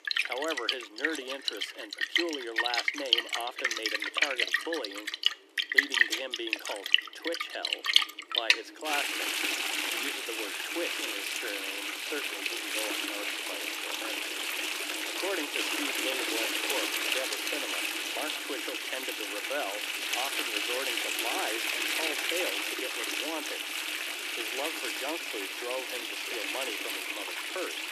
However, his nerdy interests and peculiar last name often made him the target of bullying, leading to him being called Twitchell, by his classmates, the use of the word "twit" in his surname certainly didn't go unnoticed by his tormentors. According to Steve Lilliboom's book, *The Devil Cinema*, Mark Twitchell tended to rebel, often resorting to lies and tall tales to get what he wanted. His love for junk food drove him to steal money from his mother's purse